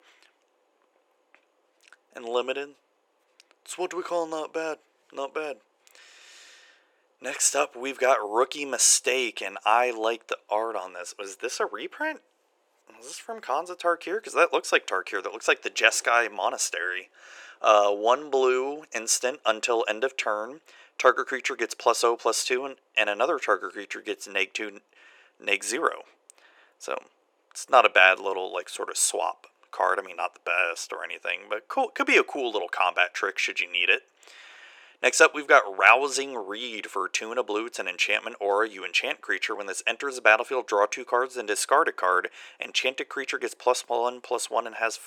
and limited. It's what do we call? Not bad, not bad. Next up, we've got Rookie Mistake, and I like the art on this. Was this a reprint? Is this from kanza Tarkir? Because that looks like Tarkir. That looks like the Jeskai Monastery. Uh, one blue instant until end of turn. Target creature gets plus O plus two, and, and another Target creature gets Neg two Neg Zero. So it's not a bad little like sort of swap card. I mean not the best or anything, but cool it could be a cool little combat trick should you need it. Next up we've got Rousing Reed for two and a blue. It's an enchantment aura. You enchant creature. When this enters the battlefield, draw two cards and discard a card. Enchanted creature gets plus one, plus one, and has